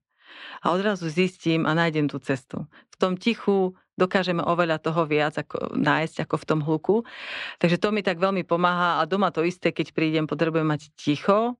A odrazu zistím a nájdem tú cestu. V tom tichu dokážeme oveľa toho viac ako nájsť ako v tom hluku. Takže to mi tak veľmi pomáha a doma to isté, keď prídem, potrebujem mať ticho,